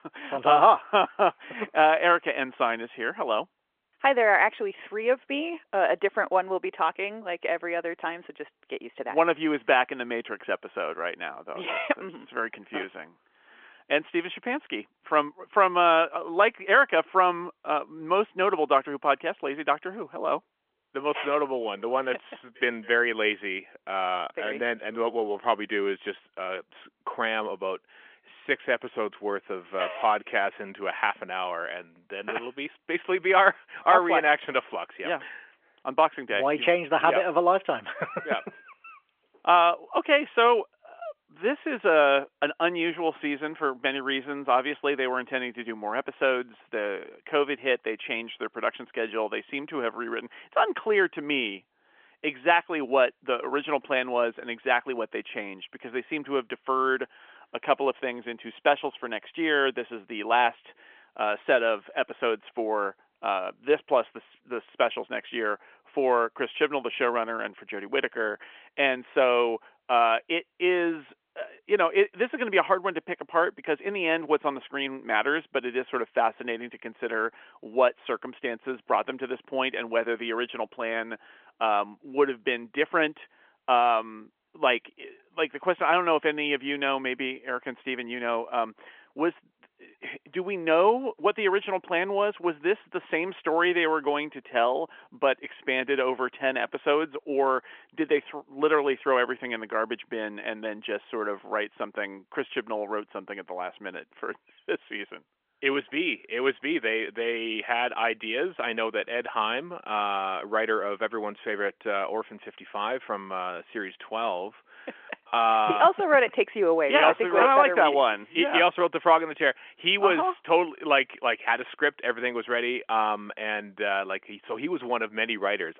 uh, erica ensign is here hello hi there are actually three of me uh, a different one will be talking like every other time so just get used to that one of you is back in the matrix episode right now though it's <that's> very confusing and Stephen shapansky from, from uh, like erica from uh, most notable doctor who podcast lazy doctor who hello the most notable one, the one that's been very lazy. Uh, very. And then, and what, what we'll probably do is just uh, cram about six episodes worth of uh, podcasts into a half an hour, and then it'll be basically be our our I'll reenaction to Flux. Yeah. Unboxing yeah. day. Why do... change the habit yeah. of a lifetime? yeah. Uh, okay. So. This is a an unusual season for many reasons. Obviously, they were intending to do more episodes. The COVID hit; they changed their production schedule. They seem to have rewritten. It's unclear to me exactly what the original plan was and exactly what they changed because they seem to have deferred a couple of things into specials for next year. This is the last uh, set of episodes for. Uh, this plus the this, this specials next year for chris chibnall the showrunner and for jody whittaker and so uh, it is uh, you know it, this is going to be a hard one to pick apart because in the end what's on the screen matters but it is sort of fascinating to consider what circumstances brought them to this point and whether the original plan um, would have been different um, like, like the question, I don't know if any of you know, maybe Eric and Steven, you know, um, was do we know what the original plan was? Was this the same story they were going to tell, but expanded over 10 episodes, or did they th- literally throw everything in the garbage bin and then just sort of write something? Chris Chibnall wrote something at the last minute for this season. It was B. It was B. They they had ideas. I know that Ed Heim, uh, writer of everyone's favorite uh, Orphan Fifty Five from uh, series twelve. Uh, he also wrote it takes you away. Yeah, which he also, I, think was I like better that recipe. one. Yeah. He, he also wrote The Frog in the Chair. He uh-huh. was totally like like had a script, everything was ready um and uh like he, so he was one of many writers.